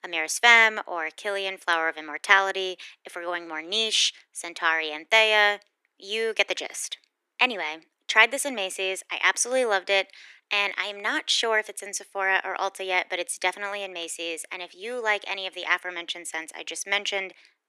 amiris femme or Killian, flower of immortality if we're going more niche centauri and Theia, you get the gist anyway tried this in macy's i absolutely loved it and i'm not sure if it's in sephora or alta yet but it's definitely in macy's and if you like any of the aforementioned scents i just mentioned